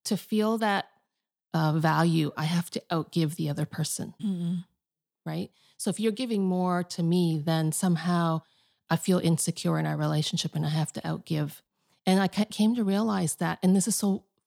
to feel that uh, value, I have to outgive the other person. Mm. Right. So if you're giving more to me, then somehow I feel insecure in our relationship and I have to outgive. And I came to realize that, and this is so